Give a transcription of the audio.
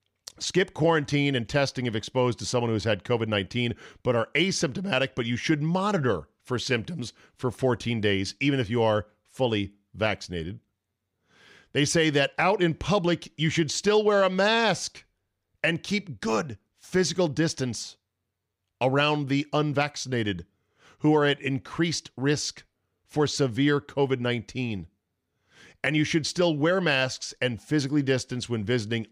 Skip quarantine and testing if exposed to someone who's had COVID 19 but are asymptomatic, but you should monitor for symptoms for 14 days, even if you are fully vaccinated. They say that out in public, you should still wear a mask and keep good physical distance around the unvaccinated who are at increased risk for severe COVID 19. And you should still wear masks and physically distance when visiting